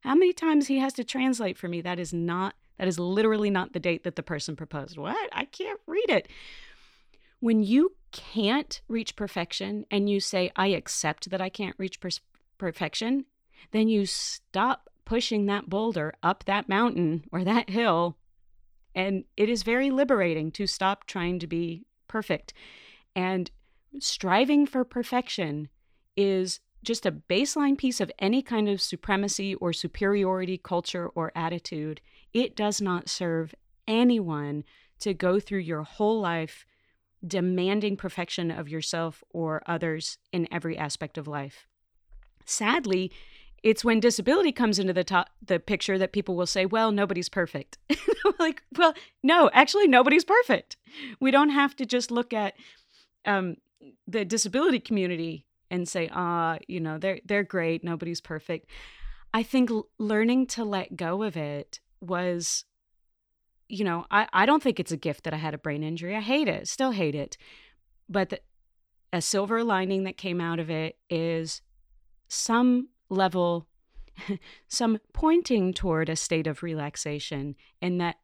How many times he has to translate for me? That is not, that is literally not the date that the person proposed. What? I can't read it. When you can't reach perfection and you say, I accept that I can't reach per- perfection, then you stop pushing that boulder up that mountain or that hill. And it is very liberating to stop trying to be perfect. And striving for perfection is just a baseline piece of any kind of supremacy or superiority culture or attitude. It does not serve anyone to go through your whole life demanding perfection of yourself or others in every aspect of life. Sadly, it's when disability comes into the top the picture that people will say, "Well, nobody's perfect. like, well, no, actually nobody's perfect. We don't have to just look at um, the disability community and say, "Ah, oh, you know, they're they're great, nobody's perfect. I think learning to let go of it was, you know I, I don't think it's a gift that i had a brain injury i hate it still hate it but the, a silver lining that came out of it is some level some pointing toward a state of relaxation and that